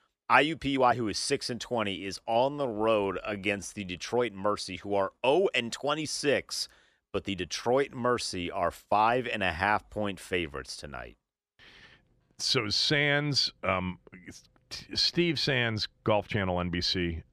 IUPUI, who is six and 6-20, is on the road against the Detroit Mercy, who are 0-26. But the Detroit Mercy are five-and-a-half-point favorites tonight. So Sands, um, Steve Sands, Golf Channel NBC,